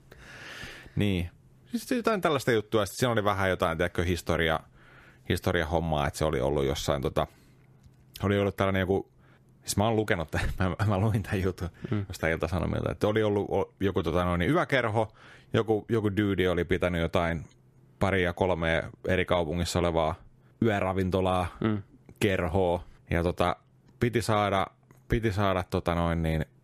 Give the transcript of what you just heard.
Niin. Sitten jotain tällaista juttua. siinä oli vähän jotain, tiedätkö, historia, historia hommaa, että se oli ollut jossain tota... Oli ollut tällainen joku... Siis mä oon lukenut tämän, mä, luin tämän jutun, hmm. sitä ilta että oli ollut o, joku tota, noin ymäkerho, joku, joku dyydi oli pitänyt jotain pari ja kolme eri kaupungissa olevaa yöravintolaa, mm. kerhoa. Ja tota, piti saada, piti saada tota noin niin,